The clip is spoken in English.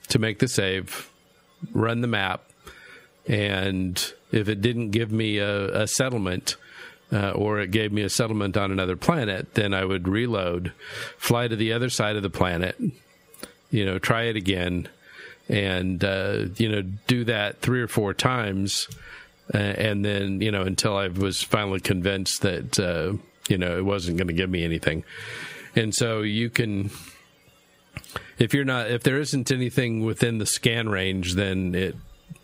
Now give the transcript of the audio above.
to make the save. Run the map. And if it didn't give me a, a settlement uh, or it gave me a settlement on another planet, then I would reload, fly to the other side of the planet, you know, try it again and, uh, you know, do that three or four times. And then, you know, until I was finally convinced that, uh, you know, it wasn't going to give me anything. And so you can. If you're not, if there isn't anything within the scan range, then it